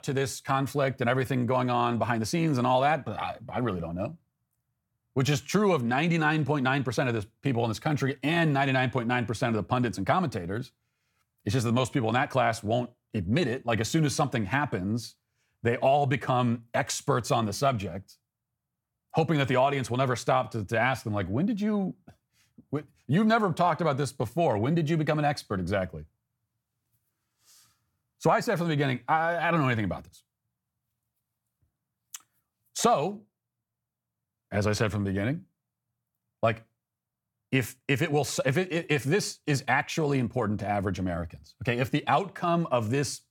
to this conflict and everything going on behind the scenes and all that? But I I really don't know. Which is true of 99.9% of the people in this country and 99.9% of the pundits and commentators. It's just that most people in that class won't admit it. Like, as soon as something happens, they all become experts on the subject, hoping that the audience will never stop to to ask them, like, when did you, you've never talked about this before. When did you become an expert exactly? so i said from the beginning I, I don't know anything about this so as i said from the beginning like if if it will if, it, if this is actually important to average americans okay if the outcome of this